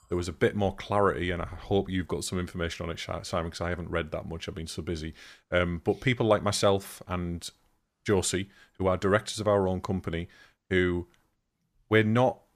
there was a bit more clarity, and I hope you've got some information on it, Simon, because I haven't read that much. I've been so busy. Um, but people like myself and Josie, who are directors of our own company, who we're not